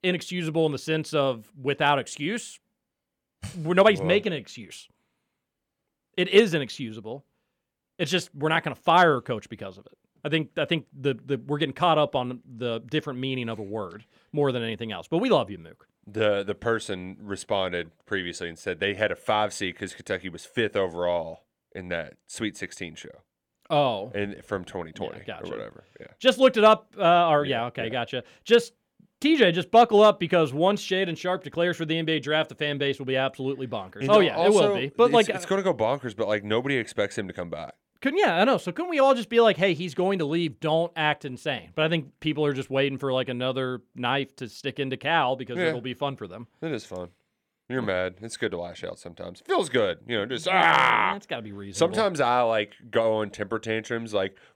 inexcusable in the sense of without excuse, where nobody's well. making an excuse. It is inexcusable. It's just we're not gonna fire a coach because of it. I think I think the, the we're getting caught up on the different meaning of a word more than anything else. But we love you, Mook. The the person responded previously and said they had a five C because Kentucky was fifth overall in that sweet sixteen show. Oh. and from twenty twenty. Yeah, gotcha. Or whatever. Yeah. Just looked it up. Uh or, yeah, yeah, okay, yeah. gotcha. Just T J just buckle up because once Shade and Sharp declares for the NBA draft, the fan base will be absolutely bonkers. You know, oh yeah, also, it will be. But it's, like it's gonna go bonkers, but like nobody expects him to come back. Could, yeah, I know. So couldn't we all just be like, hey, he's going to leave? Don't act insane. But I think people are just waiting for like another knife to stick into Cal because yeah. it'll be fun for them. It is fun. You're yeah. mad. It's good to lash out sometimes. Feels good. You know, just ah yeah, it's gotta be reasonable. Sometimes I like go on temper tantrums like